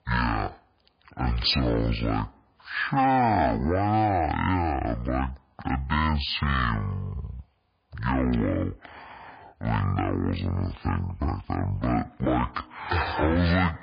Yeah. And so I was like, sure, why not? Yeah, like a dance team. YOLO. I mean, that wasn't a thing back then, but like, I was